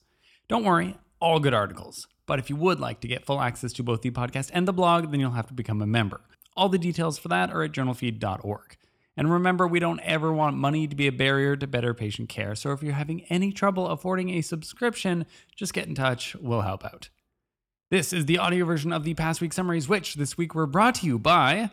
Don't worry, all good articles. But if you would like to get full access to both the podcast and the blog, then you'll have to become a member. All the details for that are at journalfeed.org. And remember, we don't ever want money to be a barrier to better patient care. So if you're having any trouble affording a subscription, just get in touch. We'll help out. This is the audio version of the past week summaries, which this week were brought to you by